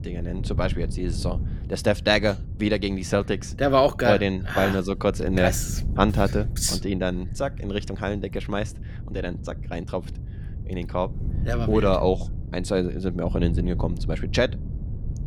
Dinge nennen. Zum Beispiel jetzt diese so, der Steph Dagger wieder gegen die Celtics, der war auch geil, weil er den ah, nur so kurz in krass. der Hand hatte Psst. und ihn dann zack in Richtung Hallendecke schmeißt und der dann zack reintropft in den Korb. Der war Oder nett. auch ein zwei sind mir auch in den Sinn gekommen. Zum Beispiel Chad.